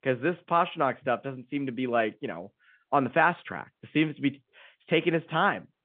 this Pasternak stuff doesn't seem to be like you know on the fast track it seems to be it's taking his time